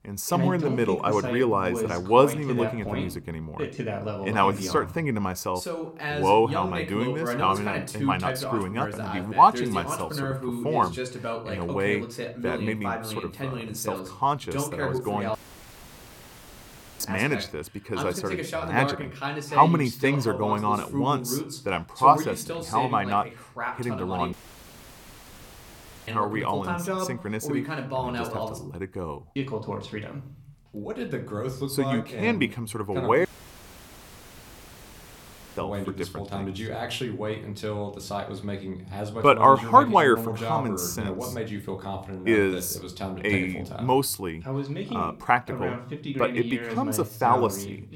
and somewhere in the middle, I would realize that I wasn't even looking at the music anymore. And I would start thinking to myself, whoa, how am I doing this? How am I not, am I not screwing up? And I'd be watching myself sort of perform in a way that made me sort of uh, self conscious that I was going mismanage this because i started imagining how many things are going on at once that i'm processing how am i not hitting the wrong time how are we all in synchronicity and i just have to let it go so you can become sort of aware yourself for different things but our hardwire for common sense is a mostly uh, practical but it becomes a fallacy